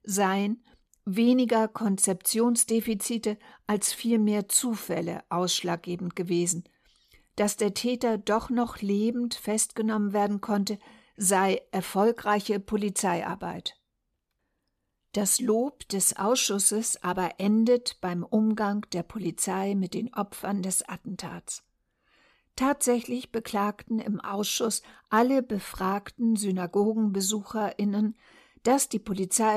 seien weniger Konzeptionsdefizite als viel mehr Zufälle ausschlaggebend gewesen. Dass der Täter doch noch lebend festgenommen werden konnte, sei erfolgreiche Polizeiarbeit. Das Lob des Ausschusses aber endet beim Umgang der Polizei mit den Opfern des Attentats. Tatsächlich beklagten im Ausschuss alle befragten Synagogenbesucherinnen, dass die